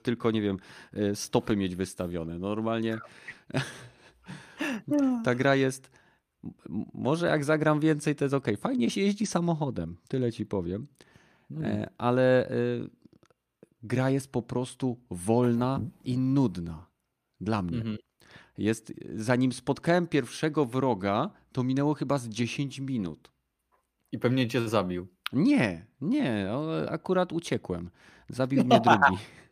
tylko, nie wiem, stopy mieć wystawione. Normalnie no. ta gra jest. Może jak zagram więcej, to jest ok. Fajnie się jeździ samochodem. Tyle ci powiem. No. Ale gra jest po prostu wolna i nudna dla mnie. No. Jest, zanim spotkałem pierwszego wroga, to minęło chyba z 10 minut. I pewnie Cię zabił. Nie, nie. O, akurat uciekłem. Zabił mnie drugi.